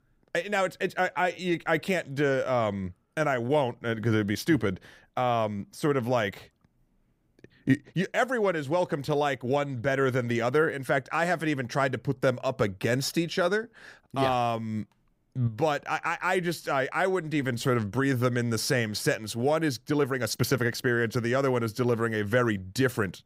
now it's, it's i I, you, I can't uh, um and i won't because it would be stupid um, sort of like you, you, everyone is welcome to like one better than the other in fact i haven't even tried to put them up against each other yeah. um, but I, I just I, I, wouldn't even sort of breathe them in the same sentence. One is delivering a specific experience, and the other one is delivering a very different